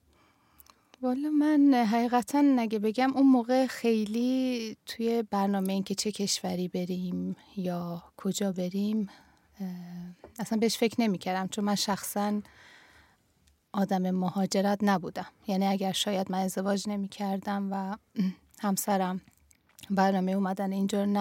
والا من حقیقتا نگه بگم اون موقع خیلی توی برنامه این که چه کشوری بریم یا کجا بریم اصلا بهش فکر نمیکردم چون من شخصا آدم مهاجرت نبودم یعنی اگر شاید من ازدواج نمی کردم و همسرم برنامه اومدن اینجا